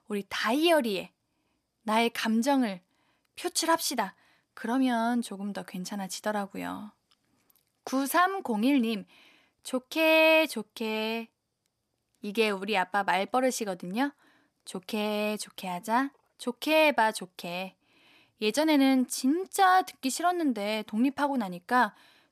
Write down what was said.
우리 다이어리에 나의 감정을 표출합시다. 그러면 조금 더 괜찮아지더라고요. 9301님, 좋게, 좋게. 이게 우리 아빠 말버릇이거든요. 좋게, 좋게 하자. 좋게 해봐. 좋게. 예전에는 진짜 듣기 싫었는데 독립하고 나니까